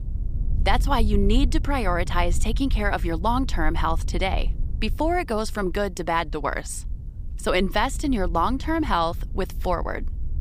That's why you need to prioritize taking care of your long term health today, before it goes from good to bad to worse. So invest in your long term health with Forward.